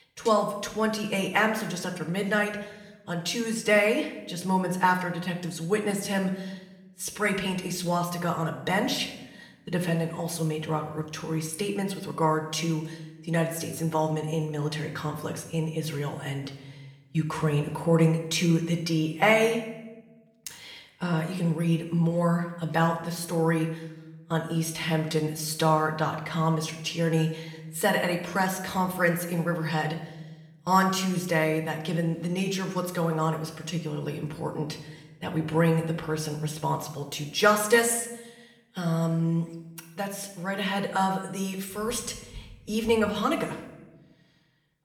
12 20 a.m., so just after midnight on Tuesday, just moments after detectives witnessed him spray paint a swastika on a bench, the defendant also made derogatory statements with regard to the United States' involvement in military conflicts in Israel and Ukraine. According to the DA, uh, you can read more about the story on EastHamptonStar.com. Mr. Tierney. Said at a press conference in Riverhead on Tuesday that given the nature of what's going on, it was particularly important that we bring the person responsible to justice. Um, that's right ahead of the first evening of Hanukkah,